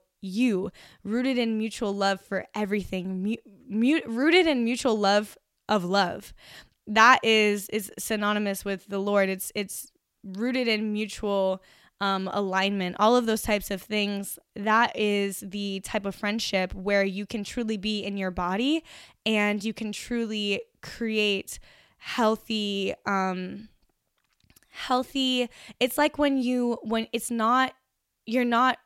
you, rooted in mutual love for everything, mu- mu- rooted in mutual love of love. That is is synonymous with the Lord. It's it's rooted in mutual. Um, alignment all of those types of things that is the type of friendship where you can truly be in your body and you can truly create healthy um healthy it's like when you when it's not you're not